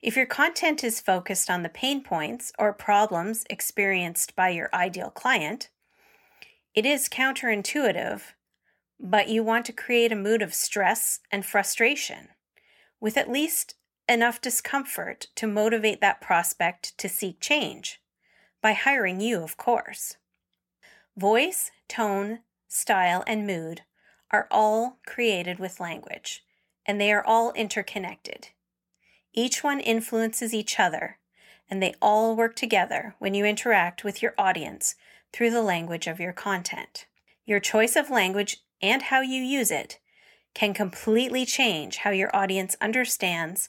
If your content is focused on the pain points or problems experienced by your ideal client, it is counterintuitive, but you want to create a mood of stress and frustration with at least enough discomfort to motivate that prospect to seek change by hiring you, of course. Voice, tone, style, and mood are all created with language, and they are all interconnected. Each one influences each other, and they all work together when you interact with your audience through the language of your content. Your choice of language and how you use it can completely change how your audience understands